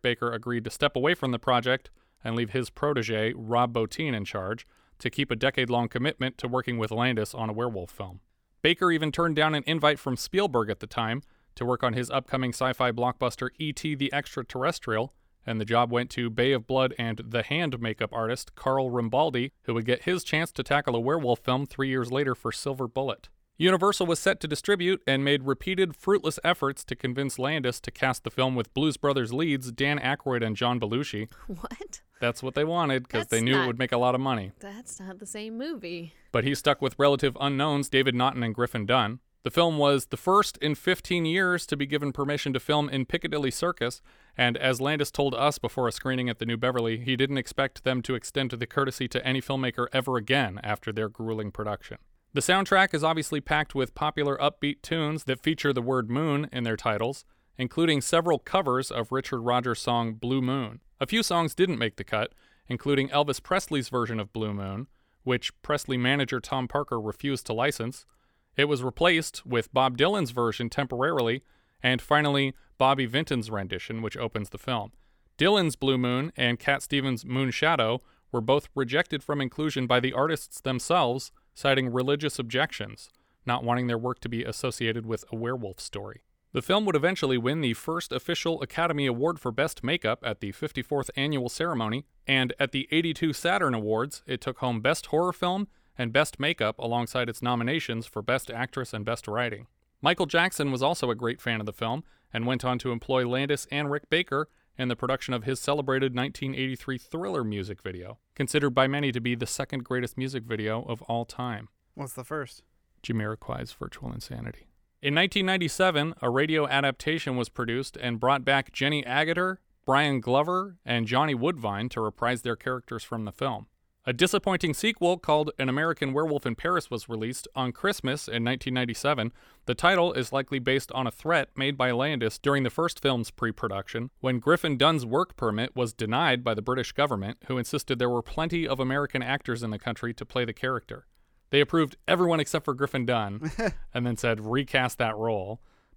Baker agreed to step away from the project and leave his protege, Rob Botine, in charge to keep a decade long commitment to working with Landis on a werewolf film. Baker even turned down an invite from Spielberg at the time to work on his upcoming sci fi blockbuster E.T. The Extraterrestrial, and the job went to Bay of Blood and the hand makeup artist, Carl Rimbaldi, who would get his chance to tackle a werewolf film three years later for Silver Bullet. Universal was set to distribute and made repeated fruitless efforts to convince Landis to cast the film with Blues Brothers leads, Dan Aykroyd and John Belushi. What? That's what they wanted because they knew not, it would make a lot of money. That's not the same movie. But he stuck with relative unknowns, David Naughton and Griffin Dunn. The film was the first in 15 years to be given permission to film in Piccadilly Circus. And as Landis told us before a screening at the New Beverly, he didn't expect them to extend the courtesy to any filmmaker ever again after their grueling production. The soundtrack is obviously packed with popular upbeat tunes that feature the word moon in their titles, including several covers of Richard Rogers' song Blue Moon. A few songs didn't make the cut, including Elvis Presley's version of Blue Moon, which Presley manager Tom Parker refused to license. It was replaced with Bob Dylan's version temporarily, and finally Bobby Vinton's rendition, which opens the film. Dylan's Blue Moon and Cat Stevens' Moon Shadow were both rejected from inclusion by the artists themselves. Citing religious objections, not wanting their work to be associated with a werewolf story. The film would eventually win the first official Academy Award for Best Makeup at the 54th Annual Ceremony, and at the 82 Saturn Awards, it took home Best Horror Film and Best Makeup alongside its nominations for Best Actress and Best Writing. Michael Jackson was also a great fan of the film and went on to employ Landis and Rick Baker and the production of his celebrated 1983 thriller music video considered by many to be the second greatest music video of all time what's the first jamiroquai's virtual insanity in 1997 a radio adaptation was produced and brought back jenny agater brian glover and johnny woodvine to reprise their characters from the film a disappointing sequel called An American Werewolf in Paris was released on Christmas in 1997. The title is likely based on a threat made by Landis during the first film's pre production, when Griffin Dunn's work permit was denied by the British government, who insisted there were plenty of American actors in the country to play the character. They approved everyone except for Griffin Dunn and then said, recast that role.